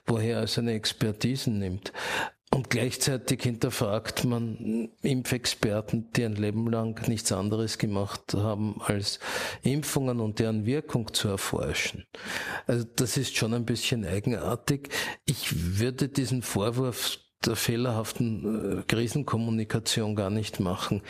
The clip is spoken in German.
woher er seine Expertisen nimmt. Und gleichzeitig hinterfragt man Impfexperten, die ein Leben lang nichts anderes gemacht haben, als Impfungen und deren Wirkung zu erforschen. Also, das ist schon ein bisschen eigenartig. Ich würde diesen Vorwurf der fehlerhaften Krisenkommunikation gar nicht machen.